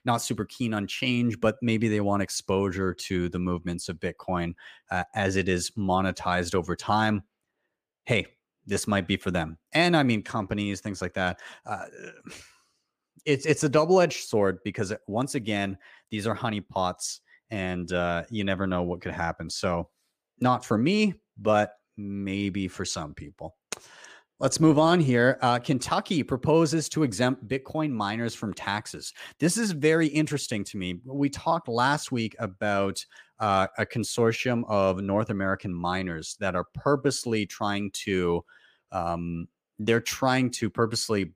not super keen on change, but maybe they want exposure to the movements of Bitcoin uh, as it is monetized over time. Hey, this might be for them. And I mean, companies, things like that. Uh, it's, it's a double edged sword because once again, these are honeypots and uh, you never know what could happen. So, not for me, but maybe for some people let's move on here uh, kentucky proposes to exempt bitcoin miners from taxes this is very interesting to me we talked last week about uh, a consortium of north american miners that are purposely trying to um, they're trying to purposely